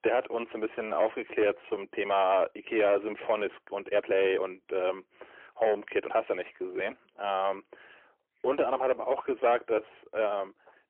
Der hat uns ein bisschen aufgeklärt zum Thema IKEA Symphonis und Airplay und ähm, HomeKit und hast du ja nicht gesehen. Ähm, unter anderem hat er aber auch gesagt, dass